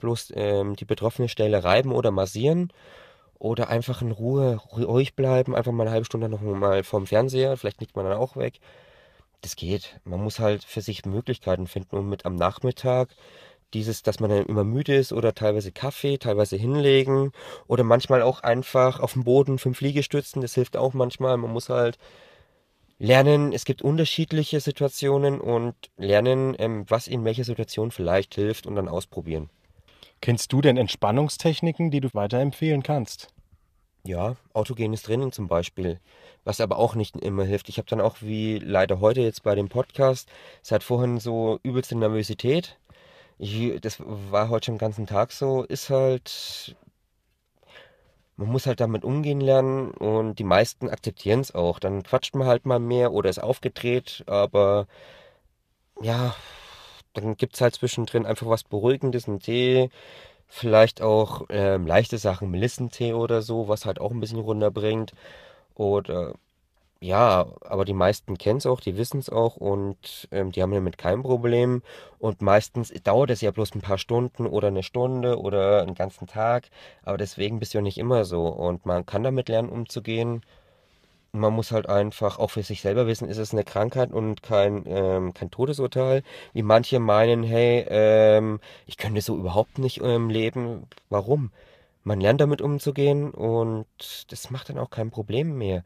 bloß äh, die betroffene Stelle reiben oder massieren oder einfach in Ruhe ruhig bleiben. Einfach mal eine halbe Stunde noch mal vorm Fernseher. Vielleicht nickt man dann auch weg. Das geht. Man muss halt für sich Möglichkeiten finden. Und mit am Nachmittag. Dieses, dass man dann immer müde ist, oder teilweise Kaffee, teilweise hinlegen, oder manchmal auch einfach auf dem Boden fünf Liegestützen, das hilft auch manchmal. Man muss halt lernen, es gibt unterschiedliche Situationen und lernen, was in welcher Situation vielleicht hilft und dann ausprobieren. Kennst du denn Entspannungstechniken, die du weiterempfehlen kannst? Ja, autogenes Training zum Beispiel. Was aber auch nicht immer hilft. Ich habe dann auch, wie leider heute, jetzt bei dem Podcast, es hat vorhin so übelste Nervosität. Ich, das war heute schon den ganzen Tag so. Ist halt. Man muss halt damit umgehen lernen und die meisten akzeptieren es auch. Dann quatscht man halt mal mehr oder ist aufgedreht, aber. Ja. Dann gibt es halt zwischendrin einfach was Beruhigendes, einen Tee. Vielleicht auch ähm, leichte Sachen, Melissentee oder so, was halt auch ein bisschen runterbringt. Oder. Ja, aber die meisten kennen es auch, die wissen es auch und ähm, die haben damit kein Problem. Und meistens dauert es ja bloß ein paar Stunden oder eine Stunde oder einen ganzen Tag. Aber deswegen bist du ja nicht immer so. Und man kann damit lernen, umzugehen. Und man muss halt einfach auch für sich selber wissen, ist es eine Krankheit und kein, ähm, kein Todesurteil. Wie manche meinen, hey, ähm, ich könnte so überhaupt nicht im ähm, Leben. Warum? Man lernt damit umzugehen und das macht dann auch kein Problem mehr.